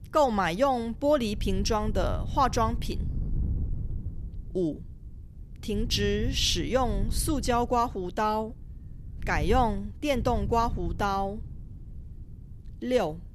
购买用玻璃瓶装的化妆品。五、停止使用塑胶刮胡刀。改用电动刮胡刀。六